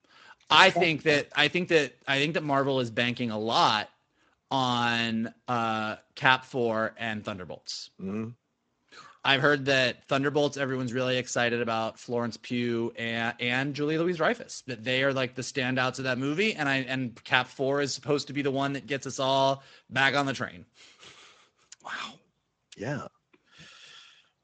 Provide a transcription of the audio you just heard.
I think that I think that I think that Marvel is banking a lot on uh Cap 4 and Thunderbolts. Mhm i've heard that thunderbolts everyone's really excited about florence pugh and, and julie louise dreyfus that they are like the standouts of that movie and i and cap four is supposed to be the one that gets us all back on the train wow